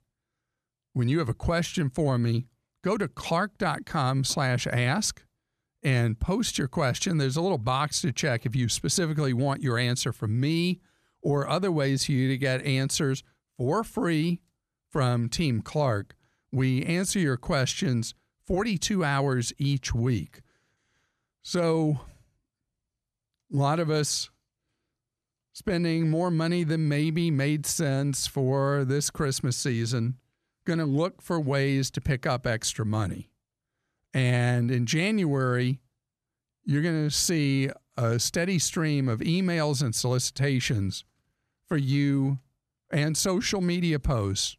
When you have a question for me, Go to Clark.com slash ask and post your question. There's a little box to check if you specifically want your answer from me or other ways for you to get answers for free from Team Clark. We answer your questions 42 hours each week. So a lot of us spending more money than maybe made sense for this Christmas season going to look for ways to pick up extra money. And in January, you're going to see a steady stream of emails and solicitations for you and social media posts